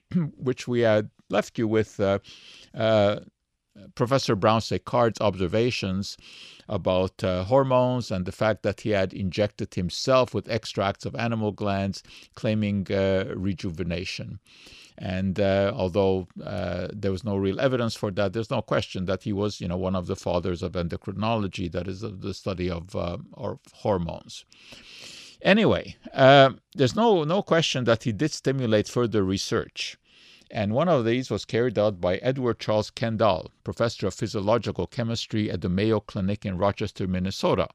which we had left you with uh, uh, Professor brown observations about uh, hormones and the fact that he had injected himself with extracts of animal glands claiming uh, rejuvenation. And uh, although uh, there was no real evidence for that, there's no question that he was, you know, one of the fathers of endocrinology. That is of the study of uh, or hormones. Anyway, uh, there's no no question that he did stimulate further research, and one of these was carried out by Edward Charles Kendall, professor of physiological chemistry at the Mayo Clinic in Rochester, Minnesota,